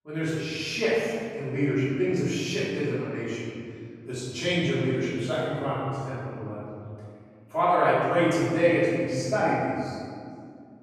when there's a shift in leadership things have shifted in our nation there's a change in leadership second chronicles 10 1 to 11 father i pray today as we study this